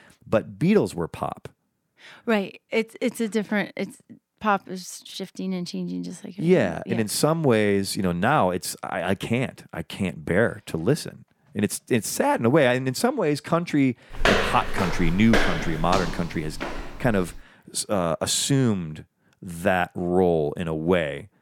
but beatles were pop right it's it's a different it's pop is shifting and changing just like yeah, yeah. and in some ways you know now it's I, I can't i can't bear to listen and it's it's sad in a way I and mean, in some ways country like hot country new country modern country has kind of uh, assumed that role in a way.